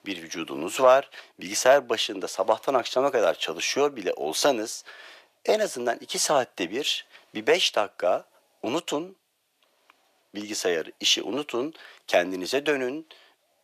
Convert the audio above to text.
Bir vücudunuz var. Bilgisayar başında sabahtan akşama kadar çalışıyor bile olsanız en azından iki saatte bir, bir beş dakika unutun. Bilgisayarı işi unutun. Kendinize dönün.